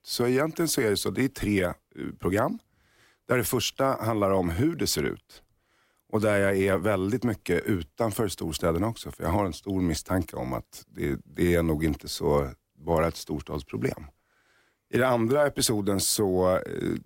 Så egentligen så är det så det är tre program där det första handlar om hur det ser ut och där jag är väldigt mycket utanför storstäderna också för jag har en stor misstanke om att det, det är nog inte så bara ett storstadsproblem. I den andra episoden så